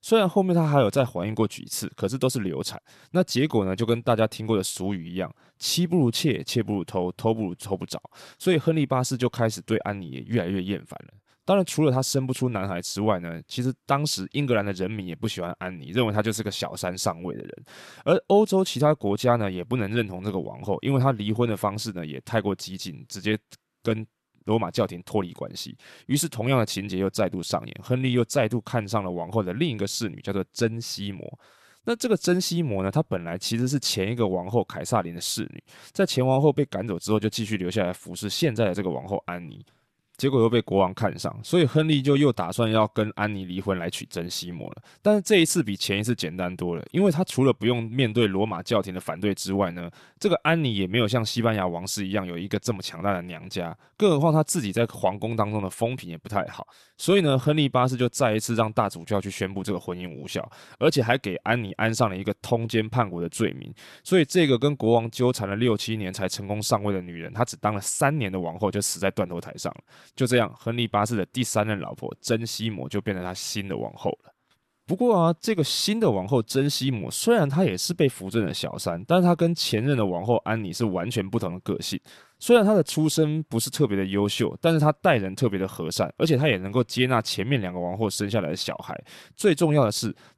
虽然后面她还有再怀孕过几次，可是都是流产。那结果呢，就跟大家听过的俗语一样：妻不如妾，妾不如偷，偷不如偷不着。所以亨利八世就开始对安妮也越来越厌烦了。当然，除了他生不出男孩之外呢，其实当时英格兰的人民也不喜欢安妮，认为她就是个小三上位的人。而欧洲其他国家呢，也不能认同这个王后，因为她离婚的方式呢也太过激进，直接跟罗马教廷脱离关系。于是，同样的情节又再度上演，亨利又再度看上了王后的另一个侍女，叫做珍西摩。那这个珍西摩呢，她本来其实是前一个王后凯撒林的侍女，在前王后被赶走之后，就继续留下来服侍现在的这个王后安妮。结果又被国王看上，所以亨利就又打算要跟安妮离婚来娶珍西摩了。但是这一次比前一次简单多了，因为他除了不用面对罗马教廷的反对之外呢，这个安妮也没有像西班牙王室一样有一个这么强大的娘家，更何况他自己在皇宫当中的风评也不太好。所以呢，亨利八世就再一次让大主教去宣布这个婚姻无效，而且还给安妮安上了一个通奸叛国的罪名。所以这个跟国王纠缠了六七年才成功上位的女人，她只当了三年的王后就死在断头台上了。就这样，亨利八世的第三任老婆珍西姆就变成他新的王后了。不过啊，这个新的王后珍西姆虽然她也是被扶正的小三，但是她跟前任的王后安妮是完全不同的个性。虽然她的出身不是特别的优秀，但是她待人特别的和善，而且她也能够接纳前面两个王后生下来的小孩。最重要的是